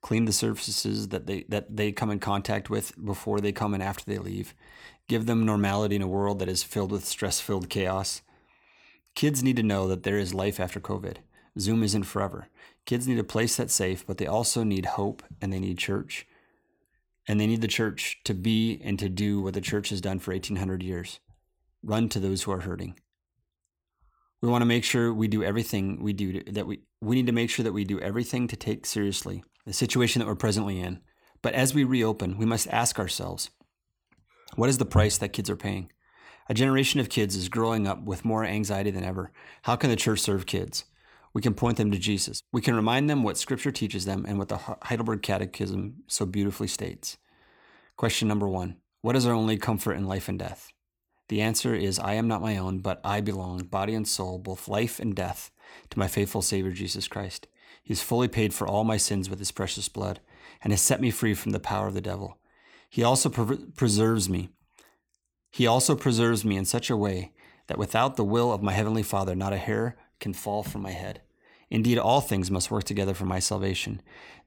clean the surfaces that they that they come in contact with before they come and after they leave. Give them normality in a world that is filled with stress-filled chaos. Kids need to know that there is life after COVID. Zoom isn't forever. Kids need a place that's safe, but they also need hope and they need church. And they need the church to be and to do what the church has done for 1800 years. Run to those who are hurting. We want to make sure we do everything we do to, that we, we need to make sure that we do everything to take seriously the situation that we're presently in. But as we reopen, we must ask ourselves what is the price that kids are paying? A generation of kids is growing up with more anxiety than ever. How can the church serve kids? We can point them to Jesus, we can remind them what scripture teaches them and what the Heidelberg Catechism so beautifully states. Question number one What is our only comfort in life and death? The answer is I am not my own but I belong body and soul both life and death to my faithful Savior Jesus Christ. He has fully paid for all my sins with his precious blood and has set me free from the power of the devil. He also preserves me. He also preserves me in such a way that without the will of my heavenly Father not a hair can fall from my head. Indeed all things must work together for my salvation.